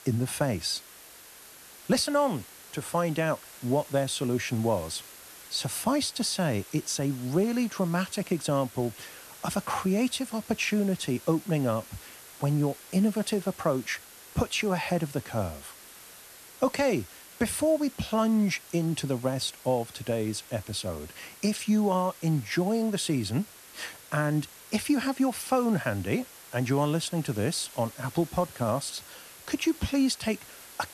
in the face. Listen on to find out what their solution was. Suffice to say, it's a really dramatic example of a creative opportunity opening up when your innovative approach puts you ahead of the curve. Okay, before we plunge into the rest of today's episode, if you are enjoying the season and if you have your phone handy and you are listening to this on Apple Podcasts, could you please take a